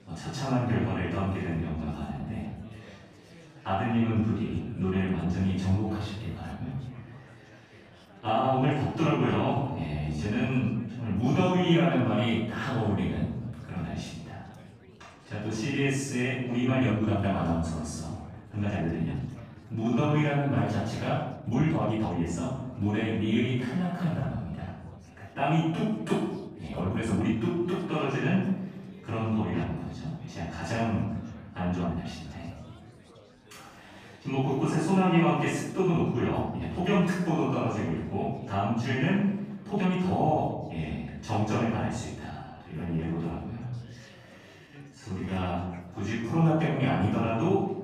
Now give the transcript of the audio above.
뭐 처참한 결과를 떠안게 되는 경우가 많은데 아드님은 부디 노래를 완전히 정복하셨길 바라고요. 아 오늘 덥더라고요. 예, 이제는 정말 무더위라는 말이 딱 어울리는 그런 날씨입니다. 자또 CBS의 우리말 연구 담당 아나운서로서 한 가지 알려드리면 무더위라는 말 자체가 물 더하기 더위에서 물에 리얼이 탈락한 단어입니다. 그러니까 땀이 뚝뚝 예, 얼굴에서 물이 뚝뚝 떨어지는 그런 더위라는 거죠. 제가 가장 안 좋아하는 날씨인데. 지금 뭐 곳곳에 소나기와 함께 습도도 높고요. 예, 폭염특보도 떨어지고 있고, 다음 주에는 폭염이 더, 예, 정점에 달할 수 있다. 또 이런 예보더라고요. 그래서 우리가 굳이 코로나 때문이 아니더라도